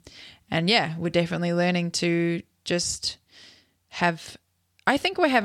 and yeah we're definitely learning to just have i think we're